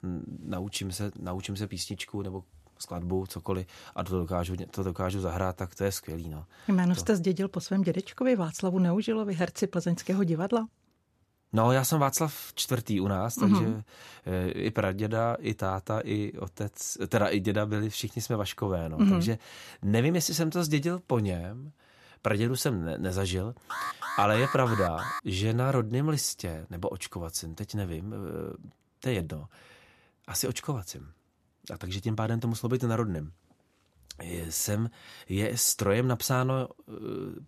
naučím, se, naučím se písničku nebo skladbu, cokoliv a to dokážu, to dokážu zahrát, tak to je skvělý. No. Jméno to. jste zdědil po svém dědečkovi Václavu Neužilovi herci plzeňského divadla? No, já jsem Václav čtvrtý u nás, takže mm-hmm. i praděda, i táta, i otec, teda i děda byli, všichni jsme vaškové. No. Mm-hmm. Takže nevím, jestli jsem to zdědil po něm, pradědu jsem ne- nezažil, ale je pravda, že na rodném listě, nebo očkovacím, teď nevím, to je jedno, asi očkovacím. A takže tím pádem to muselo být rodným. Je, je strojem napsáno,